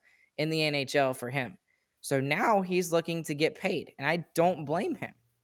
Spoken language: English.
in the NHL for him. So now he's looking to get paid. And I don't blame him,